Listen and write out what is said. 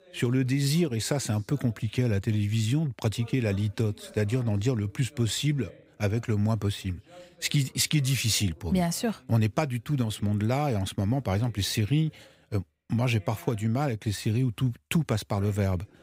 sur le désir, et ça c'est un peu compliqué à la télévision, de pratiquer la litote, c'est-à-dire d'en dire le plus possible... Avec le moins possible. Ce qui, ce qui est difficile pour bien nous. Bien sûr. On n'est pas du tout dans ce monde-là. Et en ce moment, par exemple, les séries. Euh, moi, j'ai parfois du mal avec les séries où tout, tout passe par le verbe.